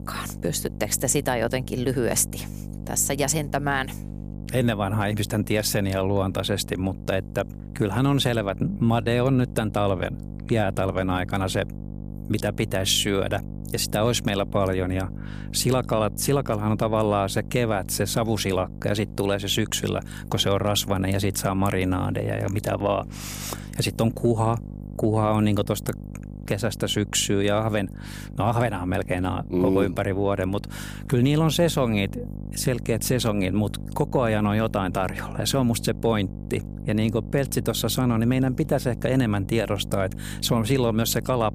Pystyttekö te sitä jotenkin lyhyesti tässä jäsentämään? Ennen vanhaa ihmisten tiesi sen ihan luontaisesti, mutta että kyllähän on selvä, että Made on nyt tämän talven jäätalven aikana se, mitä pitäisi syödä. Ja sitä olisi meillä paljon. Ja silakallahan on tavallaan se kevät, se savusilakka. Ja sitten tulee se syksyllä, kun se on rasvainen ja sitten saa marinaadeja ja mitä vaan. Ja sitten on kuha. Kuha on niin tuosta kesästä syksyyn ja ahven. No ahvena on melkein koko ympäri vuoden. Mutta kyllä niillä on sesongit selkeät sesongin, mutta koko ajan on jotain tarjolla ja se on musta se pointti. Ja niin kuin Peltsi tuossa sanoi, niin meidän pitäisi ehkä enemmän tiedostaa, että se on silloin myös se kala